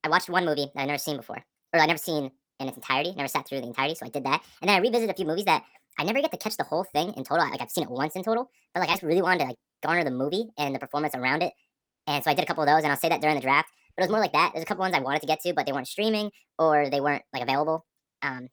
I watched one movie that I'd never seen before, or I'd never seen in its entirety. Never sat through the entirety. So I did that, and then I revisited a few movies that i never get to catch the whole thing in total like i've seen it once in total but like i just really wanted to like garner the movie and the performance around it and so i did a couple of those and i'll say that during the draft but it was more like that there's a couple ones i wanted to get to but they weren't streaming or they weren't like available um